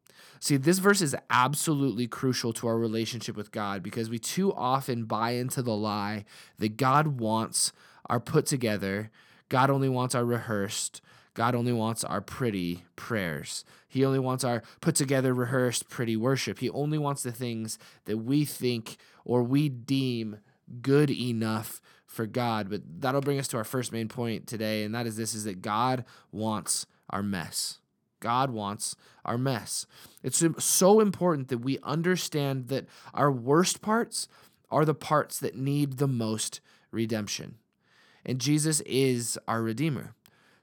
See, this verse is absolutely crucial to our relationship with God because we too often buy into the lie that God wants our put together, God only wants our rehearsed, God only wants our pretty prayers. He only wants our put together, rehearsed, pretty worship. He only wants the things that we think or we deem good enough for God. But that'll bring us to our first main point today, and that is this is that God wants our mess. God wants our mess. It's so important that we understand that our worst parts are the parts that need the most redemption. And Jesus is our Redeemer.